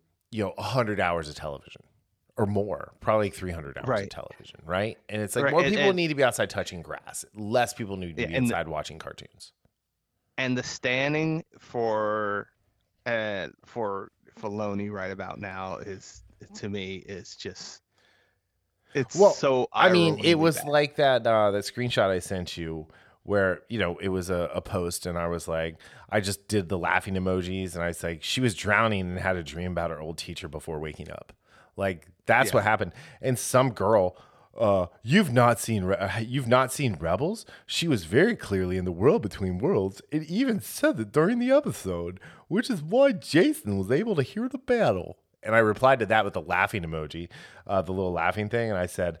you know, 100 hours of television or more, probably 300 hours right. of television, right? And it's like right. more and, people and, need to be outside touching grass, less people need to be inside the, watching cartoons. And the standing for and for faloni right about now is to me it's just it's well, so i mean it was bad. like that uh that screenshot i sent you where you know it was a, a post and i was like i just did the laughing emojis and i was like she was drowning and had a dream about her old teacher before waking up like that's yes. what happened and some girl uh, you've not seen Re- you've not seen rebels. She was very clearly in the world between worlds. It even said that during the episode, which is why Jason was able to hear the battle. And I replied to that with a laughing emoji, uh, the little laughing thing. And I said,